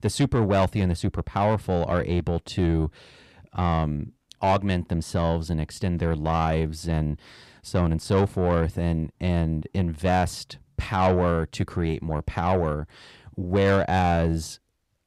the super wealthy and the super powerful are able to um, augment themselves and extend their lives and so on and so forth and, and invest power to create more power. Whereas